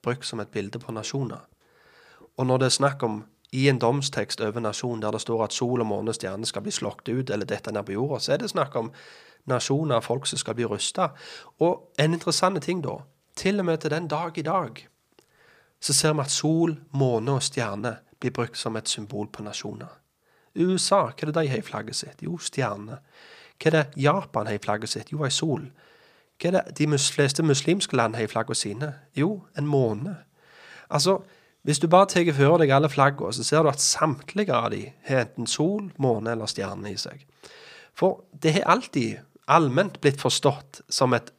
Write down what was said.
brukt som et bilde på nasjoner. Og når det er snakk om i en domstekst over nasjon der det står at sol, og måne og stjerner skal bli slått ut, eller dette nær jorda, så er det snakk om nasjoner og folk som skal bli rusta. Og en interessant ting, da Til og med til den dag i dag så ser vi at sol, måne og stjerner blir brukt som et symbol på nasjoner. I USA hva er det de har i flagget sitt? Jo, stjernene. Hva er det Japan i flagget sitt? Jo, ei sol. Hva er det de fleste muslimske land har i flaggene sine? Jo, en måne. Altså, Hvis du bare tar føre deg alle flagget, så ser du at samtlige av dem har enten sol, måne eller stjerner i seg. For det har alltid allment blitt forstått som et